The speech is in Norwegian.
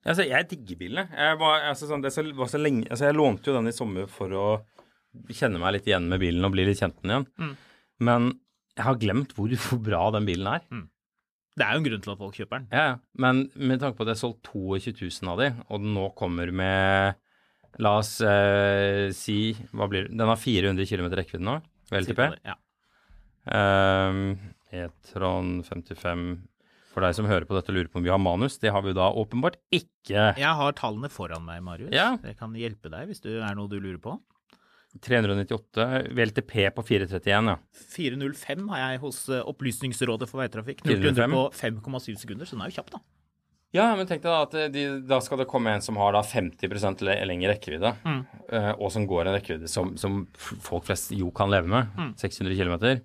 Altså, jeg digger bilene. Jeg, var, altså, sånn, det var så lenge. Altså, jeg lånte jo den i sommer for å kjenne meg litt igjen med bilen og bli litt kjent med den igjen. Mm. Men jeg har glemt hvor, hvor bra den bilen er. Mm. Det er jo en grunn til at folk kjøper den. Ja, Men med tanke på at jeg solgte 22 000 av dem, og nå kommer med La oss eh, si hva blir Den har 400 km rekkevidde nå. LTP. Ja. Etron 55. For deg som hører på dette og lurer på om vi har manus, det har vi jo da åpenbart ikke. Jeg har tallene foran meg, Marius. Ja. Det kan hjelpe deg hvis det er noe du lurer på. 398. VLTP på 431, ja. 405 har jeg hos Opplysningsrådet for veitrafikk. 5,7 sekunder, så Den er jo kjapp, da. Ja, men tenk deg da, at de, da skal det komme en som har da 50 lengre rekkevidde, mm. og som går en rekkevidde som, som folk flest jo kan leve med, mm. 600 km.